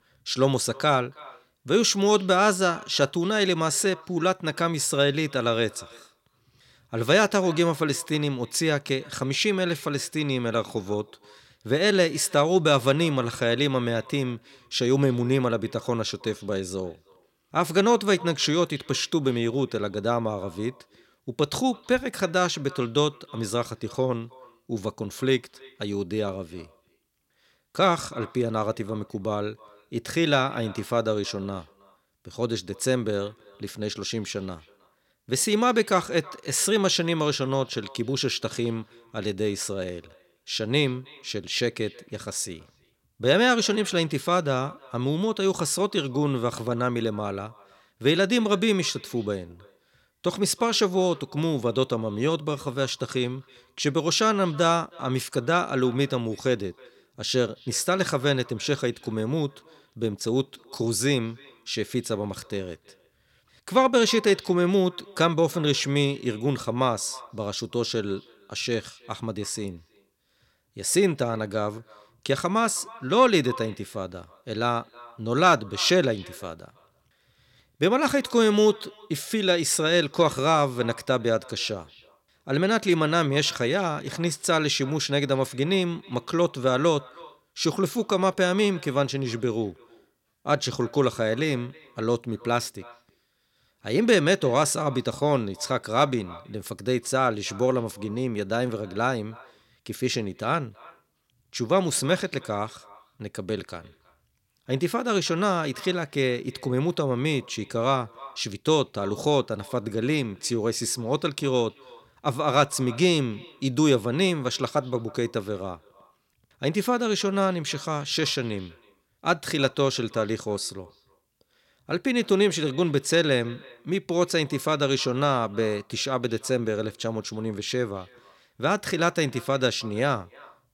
שלמה סקאל, והיו שמועות בעזה שהתאונה היא למעשה פעולת נקם ישראלית על הרצח. הלוויית הרוגים הפלסטינים הוציאה כ-50 אלף פלסטינים אל הרחובות, ואלה הסתערו באבנים על החיילים המעטים שהיו ממונים על הביטחון השוטף באזור. ההפגנות וההתנגשויות התפשטו במהירות אל הגדה המערבית, ופתחו פרק חדש בתולדות המזרח התיכון ובקונפליקט היהודי-ערבי. כך, על פי הנרטיב המקובל, התחילה האינתיפאדה הראשונה, בחודש דצמבר לפני 30 שנה, וסיימה בכך את 20 השנים הראשונות של כיבוש השטחים על ידי ישראל. שנים של שקט יחסי. בימיה הראשונים של האינתיפאדה, המהומות היו חסרות ארגון והכוונה מלמעלה, וילדים רבים השתתפו בהן. תוך מספר שבועות הוקמו ועדות עממיות ברחבי השטחים, כשבראשן עמדה המפקדה הלאומית המאוחדת, אשר ניסתה לכוון את המשך ההתקוממות באמצעות כרוזים שהפיצה במחתרת. כבר בראשית ההתקוממות קם באופן רשמי ארגון חמאס בראשותו של השייח אחמד יאסין. יאסין טען אגב כי החמאס לא הוליד את האינתיפאדה, אלא נולד בשל האינתיפאדה. במהלך ההתקוממות הפעילה ישראל כוח רב ונקטה ביד קשה. על מנת להימנע מאש חיה, הכניס צה"ל לשימוש נגד המפגינים מקלות ועלות, שהוחלפו כמה פעמים כיוון שנשברו, עד שחולקו לחיילים עלות מפלסטיק. האם באמת הורה שר הביטחון יצחק רבין למפקדי צה"ל לשבור למפגינים ידיים ורגליים, כפי שנטען? תשובה מוסמכת לכך נקבל כאן. האינתיפאדה הראשונה התחילה כהתקוממות עממית שעיקרה שביתות, תהלוכות, הנפת גלים, ציורי סיסמאות על קירות, הבערת צמיגים, אידוי אבנים והשלכת בקבוקי תבערה. האינתיפאדה הראשונה נמשכה שש שנים עד תחילתו של תהליך אוסלו. על פי נתונים של ארגון בצלם, מפרוץ האינתיפאדה הראשונה בתשעה בדצמבר 1987 ועד תחילת האינתיפאדה השנייה,